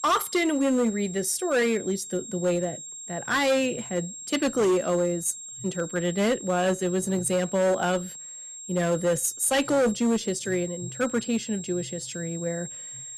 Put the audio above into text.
Often when we read this story, or at least the, the way that that I had typically always interpreted it, was it was an example of, you know, this cycle of Jewish history, and interpretation of Jewish history where